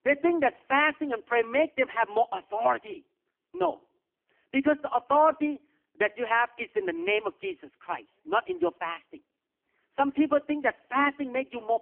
they think that fasting and prayer make them have more authority. No, because the authority that you have is in the name of Jesus Christ, not in your fasting. Some people think that fasting make you more